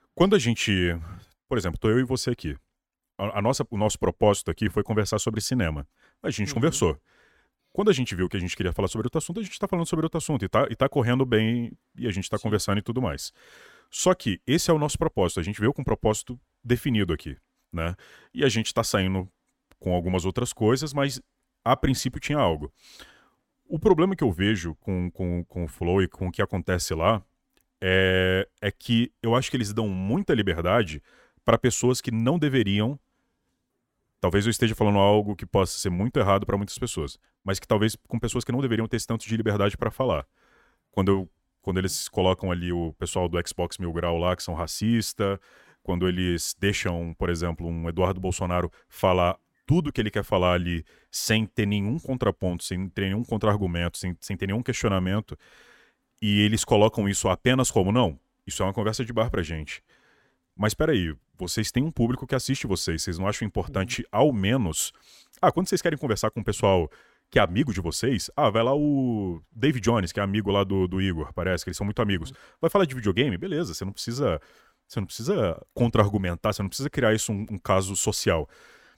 quando a gente. Por exemplo, tô eu e você aqui. A, a nossa, o nosso propósito aqui foi conversar sobre cinema. A gente uhum. conversou. Quando a gente viu que a gente queria falar sobre outro assunto, a gente tá falando sobre outro assunto. E tá, e tá correndo bem e a gente tá Sim. conversando e tudo mais. Só que esse é o nosso propósito, a gente veio com um propósito definido aqui. Né? E a gente tá saindo com algumas outras coisas, mas a princípio tinha algo. O problema que eu vejo com, com, com o Flow e com o que acontece lá é, é que eu acho que eles dão muita liberdade para pessoas que não deveriam. Talvez eu esteja falando algo que possa ser muito errado para muitas pessoas, mas que talvez com pessoas que não deveriam ter esse tanto de liberdade para falar. Quando eu, quando eles colocam ali o pessoal do Xbox Mil Grau lá que são racistas. Quando eles deixam, por exemplo, um Eduardo Bolsonaro falar tudo o que ele quer falar ali sem ter nenhum contraponto, sem ter nenhum contra-argumento, sem, sem ter nenhum questionamento e eles colocam isso apenas como não, isso é uma conversa de bar pra gente. Mas aí, vocês têm um público que assiste vocês, vocês não acham importante uhum. ao menos... Ah, quando vocês querem conversar com o pessoal que é amigo de vocês... Ah, vai lá o David Jones, que é amigo lá do, do Igor, parece que eles são muito amigos. Vai falar de videogame? Beleza, você não precisa... Você não precisa contra-argumentar, você não precisa criar isso um, um caso social.